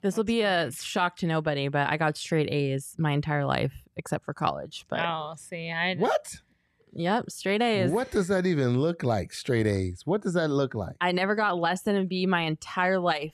This will be a shock to nobody, but I got straight A's my entire life except for college. But oh, see, I what Yep, straight A's. What does that even look like? Straight A's. What does that look like? I never got less than a B my entire